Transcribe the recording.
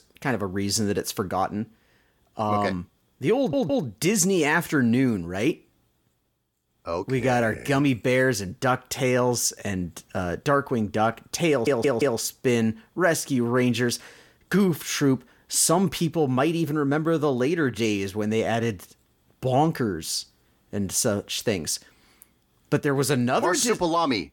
kind of a reason that it's forgotten. Um, okay. The old Disney afternoon, right? Okay. We got our gummy bears and duck tails and uh, Darkwing Duck, Tailspin, Rescue Rangers, Goof Troop. Some people might even remember the later days when they added bonkers and such things. But there was another...